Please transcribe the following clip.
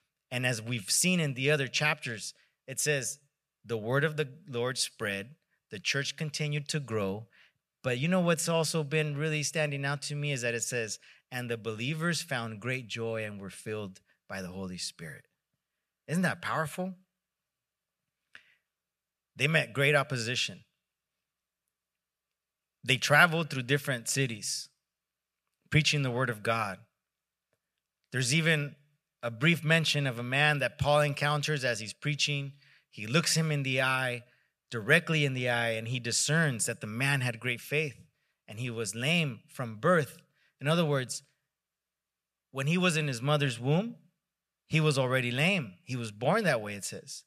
and as we've seen in the other chapters, it says, the word of the Lord spread, the church continued to grow. But you know what's also been really standing out to me is that it says, and the believers found great joy and were filled by the Holy Spirit. Isn't that powerful? They met great opposition. They traveled through different cities, preaching the word of God. There's even a brief mention of a man that Paul encounters as he's preaching. He looks him in the eye, directly in the eye, and he discerns that the man had great faith, and he was lame from birth. In other words, when he was in his mother's womb, he was already lame. He was born that way. It says he